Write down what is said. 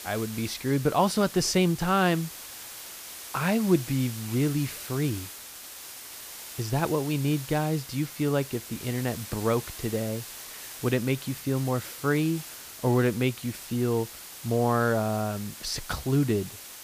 I would be screwed, but also at the same time, I would be really free. Is that what we need, guys? Do you feel like if the internet broke today, would it make you feel more free or would it make you feel more um, secluded